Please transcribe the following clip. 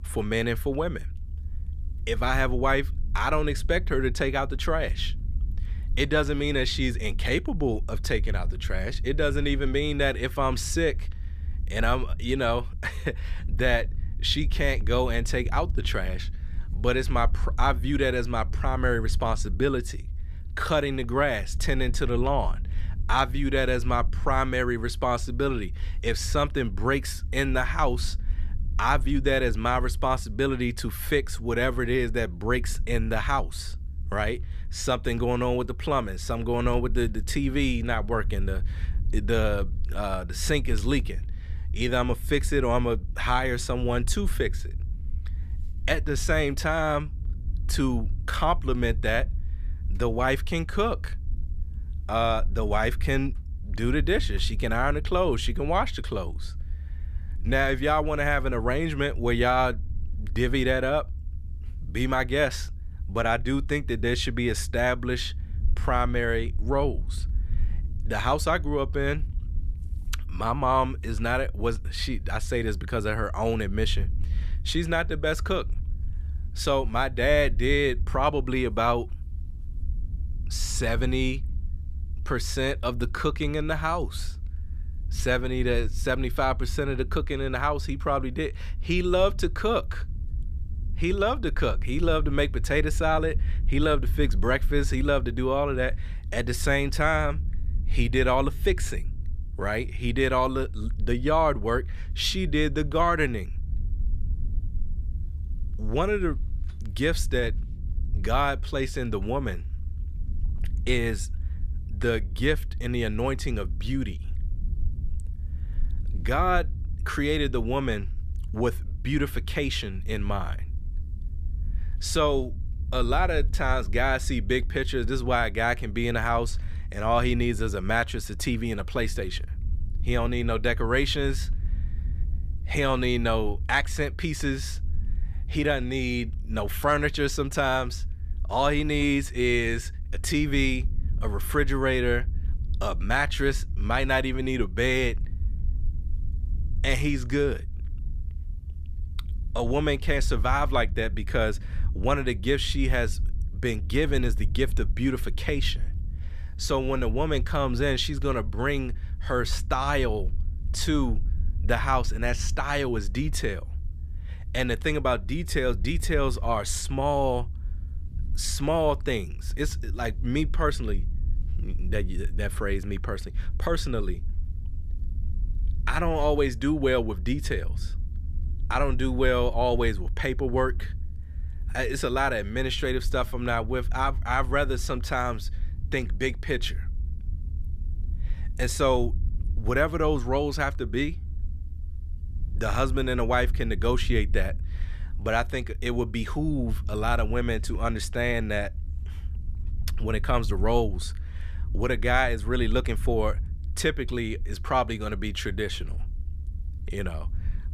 for men and for women. If I have a wife, I don't expect her to take out the trash. It doesn't mean that she's incapable of taking out the trash. It doesn't even mean that if I'm sick and I'm, you know, that she can't go and take out the trash, but it's my pr- I view that as my primary responsibility, cutting the grass, tending to the lawn. I view that as my primary responsibility. If something breaks in the house, I view that as my responsibility to fix whatever it is that breaks in the house, right? Something going on with the plumbing, something going on with the, the TV not working, the, the, uh, the sink is leaking. Either I'm going to fix it or I'm going to hire someone to fix it. At the same time, to complement that, the wife can cook. Uh, the wife can do the dishes. She can iron the clothes. She can wash the clothes. Now, if y'all want to have an arrangement where y'all divvy that up, be my guest. But I do think that there should be established primary roles. The house I grew up in, my mom is not. A, was she? I say this because of her own admission. She's not the best cook. So my dad did probably about seventy percent of the cooking in the house 70 to 75 percent of the cooking in the house he probably did he loved to cook he loved to cook he loved to make potato salad he loved to fix breakfast he loved to do all of that at the same time he did all the fixing right he did all the, the yard work she did the gardening one of the gifts that god placed in the woman is the gift and the anointing of beauty. God created the woman with beautification in mind. So a lot of times guys see big pictures. this is why a guy can be in a house and all he needs is a mattress, a TV and a PlayStation. He don't need no decorations. He don't need no accent pieces. He doesn't need no furniture sometimes. All he needs is a TV. A refrigerator, a mattress, might not even need a bed, and he's good. A woman can't survive like that because one of the gifts she has been given is the gift of beautification. So when the woman comes in, she's gonna bring her style to the house, and that style is detail. And the thing about details, details are small, small things. It's like me personally, that that phrase, me personally, personally, I don't always do well with details. I don't do well always with paperwork. It's a lot of administrative stuff. I'm not with. I I rather sometimes think big picture. And so, whatever those roles have to be, the husband and the wife can negotiate that. But I think it would behoove a lot of women to understand that when it comes to roles what a guy is really looking for typically is probably going to be traditional. you know,